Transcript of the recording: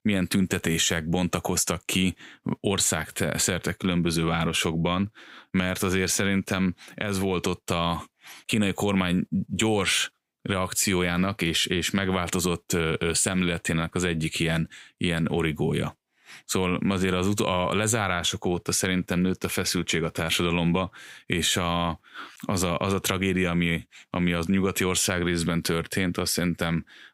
milyen tüntetések bontakoztak ki ország különböző városokban, mert azért szerintem ez volt ott a kínai kormány gyors reakciójának és, és megváltozott szemléletének az egyik ilyen, ilyen origója. Szóval azért az ut- a lezárások óta szerintem nőtt a feszültség a társadalomba, és a, az, a, az, a, tragédia, ami, ami az nyugati ország részben történt, azt szerintem